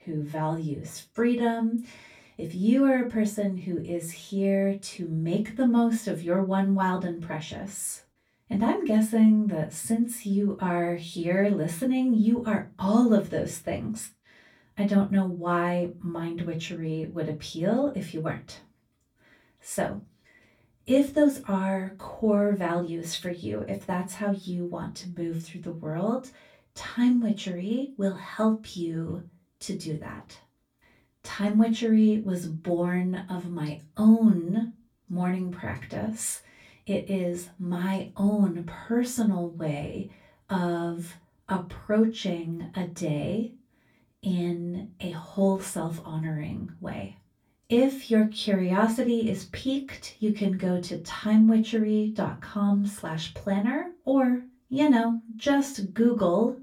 who values freedom, if you are a person who is here to make the most of your one wild and precious, and I'm guessing that since you are here listening, you are all of those things. I don't know why mind witchery would appeal if you weren't. So, if those are core values for you, if that's how you want to move through the world, Time Witchery will help you to do that. Time Witchery was born of my own morning practice. It is my own personal way of approaching a day in a whole self honoring way. If your curiosity is piqued, you can go to timewitchery.com slash planner or, you know, just Google